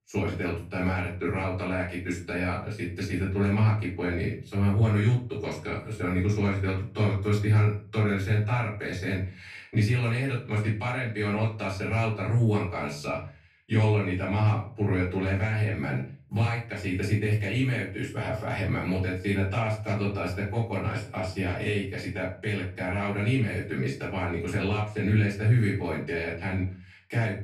suositeltu tai määrätty rautalääkitystä ja sitten siitä tulee mahakipuja, niin se on vähän huono juttu, koska se on niinku suositeltu toivottavasti ihan todelliseen tarpeeseen. Niin silloin ehdottomasti parempi on ottaa se rauta ruoan kanssa, jolloin niitä mahapuruja tulee vähemmän. Vaikka siitä sitten ehkä imeytyisi vähän vähemmän, mutta siinä taas katsotaan sitä kokonaisasiaa, eikä sitä pelkkää raudan imeytymistä, vaan niin kuin sen lapsen yleistä hyvinvointia ja että hän